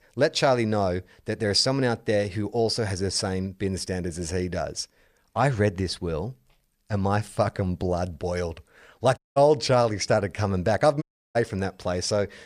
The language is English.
let Charlie know that there is someone out there who also has the same bin standards as he does. I read this, Will, and my fucking blood boiled like old Charlie started coming back. I've moved away from that place, so